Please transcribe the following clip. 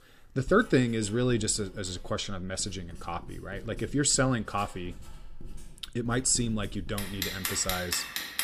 the third thing is really just a, as a question of messaging and copy right like if you're selling coffee it might seem like you don't need to emphasize